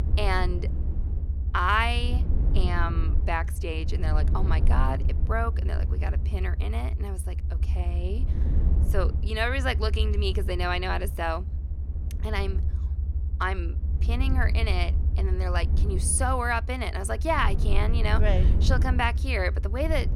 And I... Am backstage and they're like, "Oh my God, it broke!" And they're like, "We got to pin her in it." And I was like, "Okay." So you know, everybody's like looking to me because they know I know how to sew. And I'm, I'm pinning her in it. And then they're like, "Can you sew her up in it?" And I was like, "Yeah, I can." You know, right. she'll come back here. But the way that